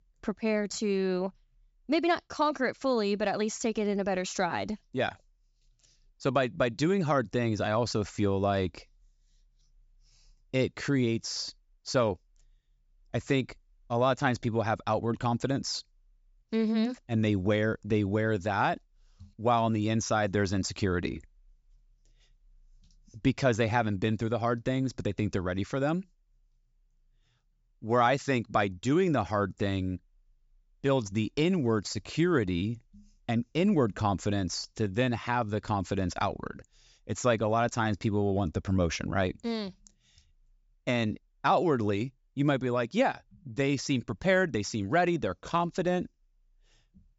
prepare to maybe not conquer it fully, but at least take it in a better stride. Yeah. So by, by doing hard things, I also feel like it creates so I think a lot of times people have outward confidence mm-hmm. and they wear they wear that while on the inside there's insecurity because they haven't been through the hard things, but they think they're ready for them. Where I think by doing the hard thing builds the inward security and inward confidence to then have the confidence outward. It's like a lot of times people will want the promotion, right? Mm. And outwardly, you might be like, "Yeah, they seem prepared, they seem ready, they're confident."